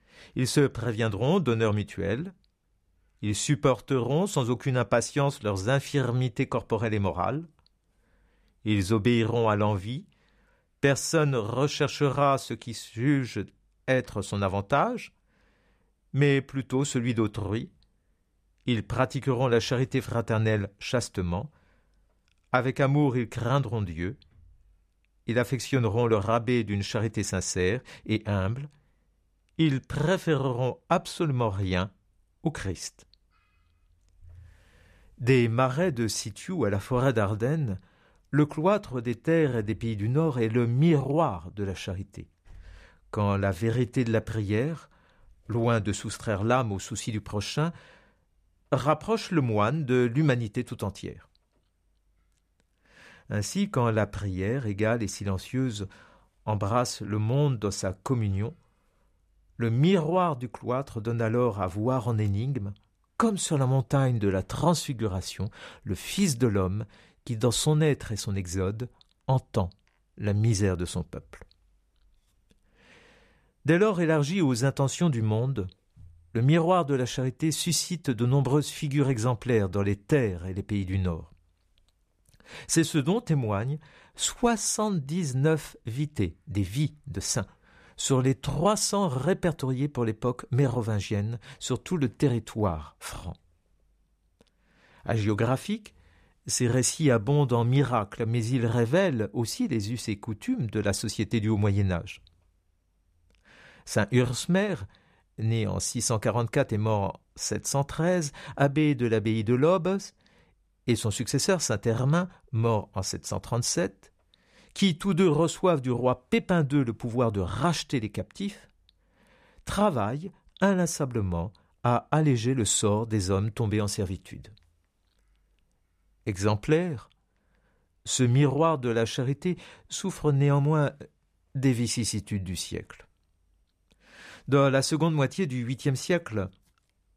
Ils se préviendront d'honneur mutuel. Ils supporteront sans aucune impatience leurs infirmités corporelles et morales. Ils obéiront à l'envie. Personne recherchera ce qui juge.  « Être son avantage mais plutôt celui d'autrui ils pratiqueront la charité fraternelle chastement avec amour ils craindront dieu ils affectionneront le rabais d'une charité sincère et humble ils préféreront absolument rien au christ des marais de situe à la forêt d'Ardenne le cloître des terres et des pays du nord est le miroir de la charité quand la vérité de la prière, loin de soustraire l'âme au souci du prochain, rapproche le moine de l'humanité tout entière. Ainsi, quand la prière, égale et silencieuse, embrasse le monde dans sa communion, le miroir du cloître donne alors à voir en énigme, comme sur la montagne de la Transfiguration, le Fils de l'homme qui, dans son être et son exode, entend la misère de son peuple. Dès lors élargi aux intentions du monde, le miroir de la charité suscite de nombreuses figures exemplaires dans les terres et les pays du Nord. C'est ce dont témoignent 79 vités, des vies de saints, sur les 300 répertoriés pour l'époque mérovingienne sur tout le territoire franc. À géographique, ces récits abondent en miracles, mais ils révèlent aussi les us et coutumes de la société du haut Moyen-Âge. Saint Ursmer, né en 644 et mort en 713, abbé de l'abbaye de Lobbes, et son successeur, Saint Hermin, mort en 737, qui tous deux reçoivent du roi Pépin II le pouvoir de racheter les captifs, travaillent inlassablement à alléger le sort des hommes tombés en servitude. Exemplaire, ce miroir de la charité souffre néanmoins des vicissitudes du siècle. Dans la seconde moitié du VIIIe siècle,